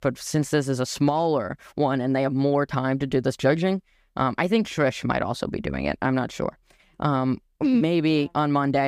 But since this is a smaller one and they have more time to do this judging. Um, I think Trish might also be doing it. I'm not sure. Um, maybe on